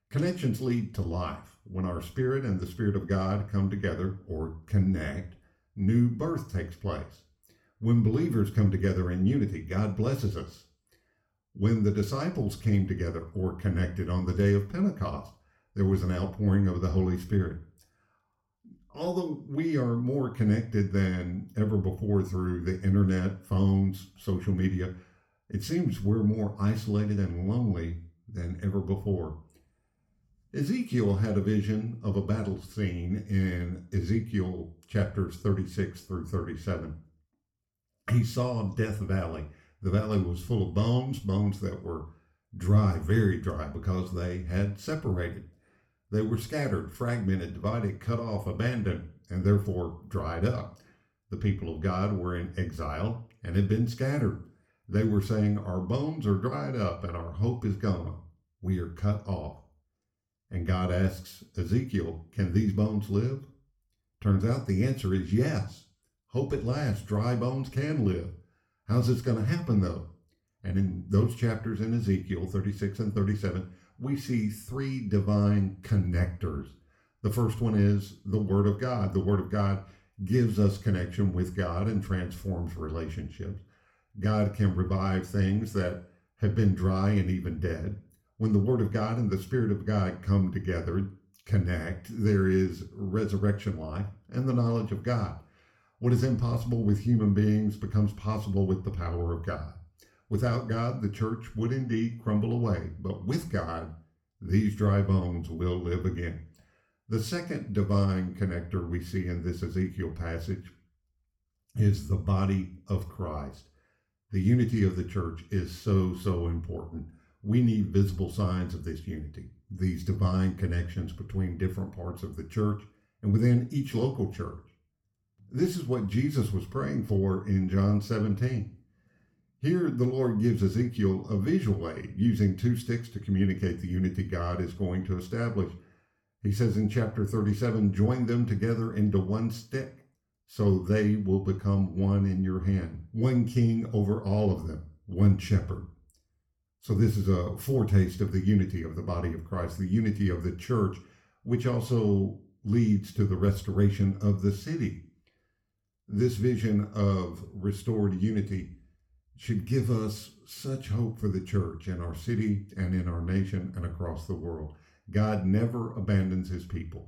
Connections lead to life. When our spirit and the spirit of God come together or connect, new birth takes place. When believers come together in unity, God blesses us. When the disciples came together or connected on the day of Pentecost, there was an outpouring of the Holy Spirit. Although we are more connected than ever before through the internet, phones, social media, it seems we're more isolated and lonely than ever before. Ezekiel had a vision of a battle scene in Ezekiel chapters 36 through 37. He saw Death Valley. The valley was full of bones, bones that were dry, very dry, because they had separated. They were scattered, fragmented, divided, cut off, abandoned, and therefore dried up. The people of God were in exile and had been scattered. They were saying, Our bones are dried up and our hope is gone. We are cut off. And God asks Ezekiel, Can these bones live? Turns out the answer is yes hope at last dry bones can live how's this gonna happen though. and in those chapters in ezekiel thirty six and thirty seven we see three divine connectors the first one is the word of god the word of god gives us connection with god and transforms relationships god can revive things that have been dry and even dead when the word of god and the spirit of god come together connect there is resurrection life and the knowledge of god. What is impossible with human beings becomes possible with the power of God. Without God, the church would indeed crumble away, but with God, these dry bones will live again. The second divine connector we see in this Ezekiel passage is the body of Christ. The unity of the church is so, so important. We need visible signs of this unity, these divine connections between different parts of the church and within each local church. This is what Jesus was praying for in John 17. Here, the Lord gives Ezekiel a visual aid using two sticks to communicate the unity God is going to establish. He says in chapter 37, Join them together into one stick, so they will become one in your hand, one king over all of them, one shepherd. So, this is a foretaste of the unity of the body of Christ, the unity of the church, which also leads to the restoration of the city this vision of restored unity should give us such hope for the church in our city and in our nation and across the world god never abandons his people